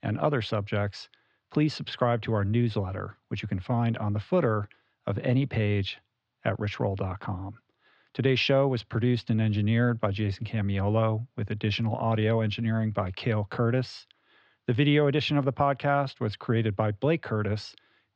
and other subjects, please subscribe to our newsletter, which you can find on the footer of any page at richroll.com. Today's show was produced and engineered by Jason Camiolo with additional audio engineering by Cale Curtis. The video edition of the podcast was created by Blake Curtis